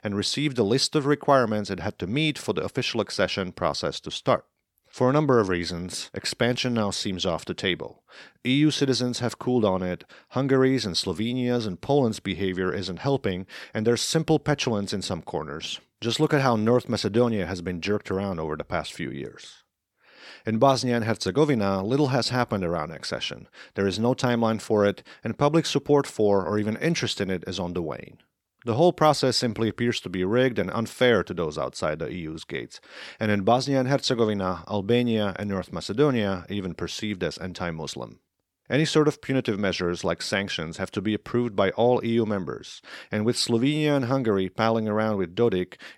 and received a list of requirements it had to meet for the official accession process to start. For a number of reasons, expansion now seems off the table. EU citizens have cooled on it, Hungary's and Slovenia's and Poland's behavior isn't helping, and there's simple petulance in some corners. Just look at how North Macedonia has been jerked around over the past few years. In Bosnia and Herzegovina, little has happened around accession. There is no timeline for it, and public support for or even interest in it is on the wane. The whole process simply appears to be rigged and unfair to those outside the EU's gates, and in Bosnia and Herzegovina, Albania, and North Macedonia, even perceived as anti Muslim. Any sort of punitive measures like sanctions have to be approved by all EU members, and with Slovenia and Hungary piling around with Dodik,